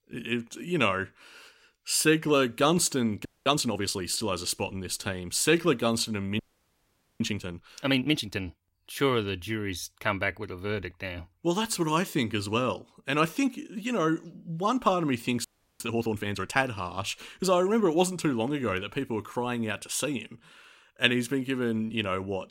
it you know, Segler Gunston, Gunston obviously still has a spot in this team. Segler Gunston and Minchington. I mean Minchington. Sure, the jury's come back with a verdict now. Well, that's what I think as well. And I think, you know, one part of me thinks that Hawthorne fans are a tad harsh. Because I remember it wasn't too long ago that people were crying out to see him. And he's been given, you know, what,